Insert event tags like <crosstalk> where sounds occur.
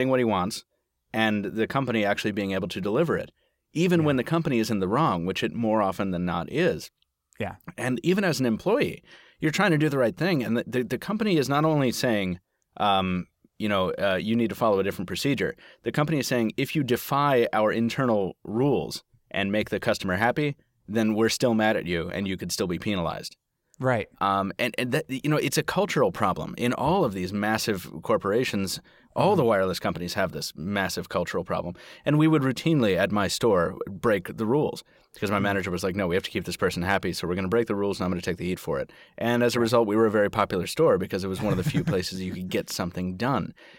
what he wants and the company actually being able to deliver it, even yeah. when the company is in the wrong, which it more often than not is. Yeah. And even as an employee, you're trying to do the right thing. And the, the, the company is not only saying, um, you know, uh, you need to follow a different procedure. The company is saying, if you defy our internal rules and make the customer happy, then we're still mad at you and you could still be penalized right um, and, and that, you know it's a cultural problem in all of these massive corporations all mm-hmm. the wireless companies have this massive cultural problem and we would routinely at my store break the rules because my mm-hmm. manager was like no we have to keep this person happy so we're going to break the rules and i'm going to take the heat for it and as yeah. a result we were a very popular store because it was one of the few <laughs> places you could get something done